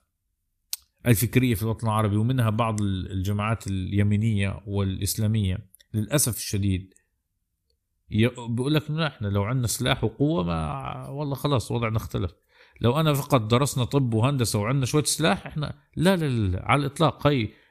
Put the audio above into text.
الفكرية في الوطن العربي ومنها بعض الجماعات اليمينية والاسلامية للاسف الشديد يقول لك احنا لو عندنا سلاح وقوة ما والله خلاص وضعنا اختلف لو انا فقط درسنا طب وهندسة وعندنا شوية سلاح احنا لا لا, لا على الاطلاق هي